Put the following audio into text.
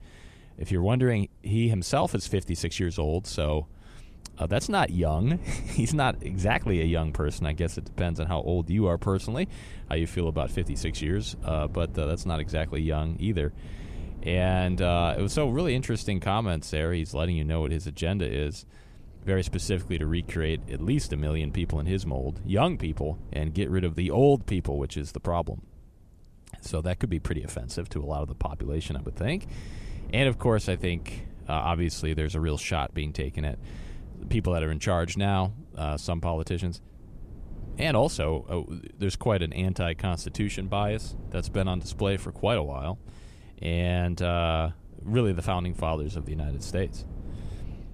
If you're wondering, he himself is 56 years old, so uh, that's not young. He's not exactly a young person. I guess it depends on how old you are personally. How you feel about 56 years, uh, but uh, that's not exactly young either. And uh, it was so really interesting comments there. He's letting you know what his agenda is, very specifically to recreate at least a million people in his mold, young people and get rid of the old people, which is the problem. So that could be pretty offensive to a lot of the population, I would think. And of course, I think uh, obviously there's a real shot being taken at the people that are in charge now, uh, some politicians, and also uh, there's quite an anti-constitution bias that's been on display for quite a while, and uh, really the founding fathers of the United States.